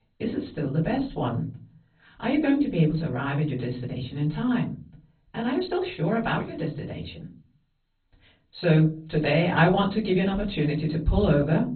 Is it still the best one? Are you going to be able to arrive at your destination in time? And are you still sure about your destination? So, today I want to give you an opportunity to pull over,